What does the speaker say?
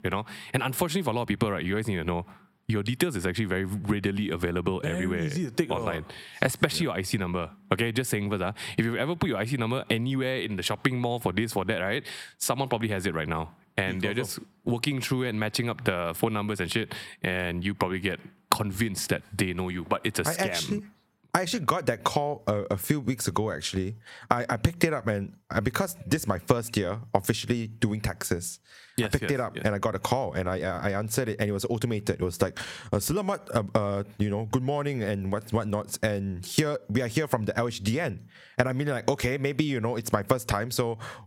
you know. And unfortunately, for a lot of people, right? You guys need to know your details is actually very readily available very everywhere online, especially yeah. your IC number okay just saying first. Uh, if you've ever put your ic number anywhere in the shopping mall for this for that right someone probably has it right now and you they're just working through it and matching up the phone numbers and shit and you probably get convinced that they know you but it's a I scam actually, i actually got that call a, a few weeks ago actually I, I picked it up and because this is my first year officially doing taxes I picked yes, it yes, up yes. and I got a call and I uh, I answered it and it was automated. It was like, uh, Salamat, uh, uh, you know, good morning and what what not." And here we are here from the LHDN and I mean really like okay maybe you know it's my first time so